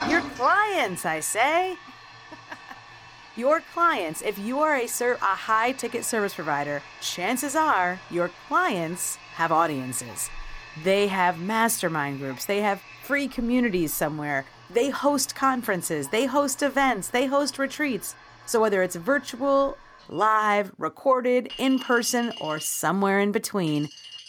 Your clients, I say. your clients, if you are a serv- a high ticket service provider, chances are your clients have audiences. They have mastermind groups, they have free communities somewhere. they host conferences, they host events, they host retreats. So whether it's virtual, live, recorded, in person, or somewhere in between,